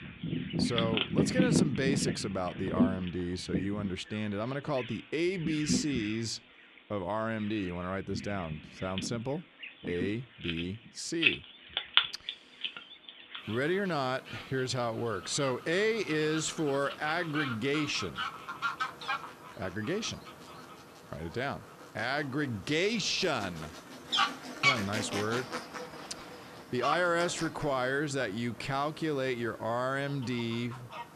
So let's get into some basics about the RMD so you understand it. I'm going to call it the ABCs of RMD. You want to write this down? Sounds simple? a b c ready or not here's how it works so a is for aggregation aggregation write it down aggregation isn't that a nice word the irs requires that you calculate your rmd